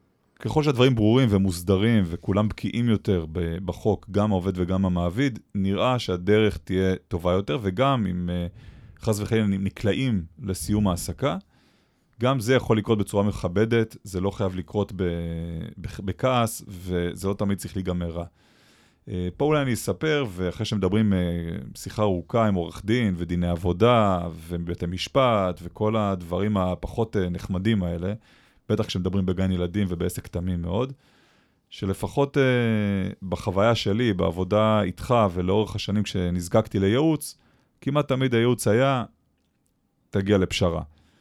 ככל שהדברים ברורים ומוסדרים וכולם בקיאים יותר בחוק, גם העובד וגם המעביד, נראה שהדרך תהיה טובה יותר, וגם אם חס וחלילה נקלעים לסיום ההעסקה, גם זה יכול לקרות בצורה מכבדת, זה לא חייב לקרות בכעס וזה לא תמיד צריך להיגמר רע. פה אולי אני אספר, ואחרי שמדברים שיחה ארוכה עם עורך דין ודיני עבודה ובית משפט, וכל הדברים הפחות נחמדים האלה, בטח כשמדברים בגן ילדים ובעסק תמים מאוד, שלפחות uh, בחוויה שלי, בעבודה איתך ולאורך השנים כשנזקקתי לייעוץ, כמעט תמיד הייעוץ היה, תגיע לפשרה.